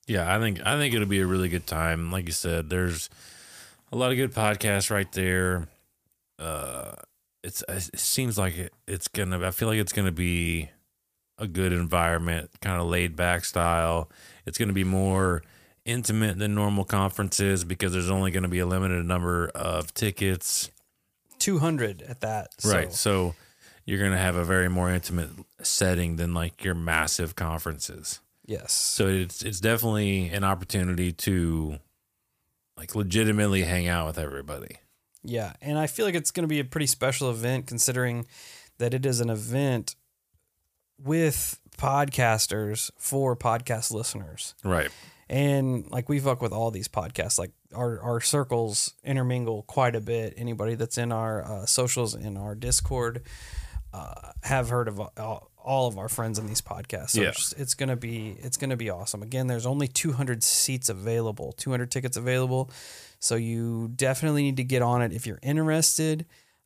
yeah i think i think it'll be a really good time like you said there's a lot of good podcasts right there uh it's it seems like it, it's gonna i feel like it's gonna be a good environment, kind of laid back style. It's gonna be more intimate than normal conferences because there's only going to be a limited number of tickets. Two hundred at that right. So, so you're gonna have a very more intimate setting than like your massive conferences. Yes. So it's it's definitely an opportunity to like legitimately hang out with everybody. Yeah. And I feel like it's gonna be a pretty special event considering that it is an event with podcasters for podcast listeners right and like we fuck with all these podcasts like our our circles intermingle quite a bit anybody that's in our uh, socials in our discord uh have heard of uh, all of our friends in these podcasts so yeah. it's, it's gonna be it's gonna be awesome again there's only 200 seats available 200 tickets available so you definitely need to get on it if you're interested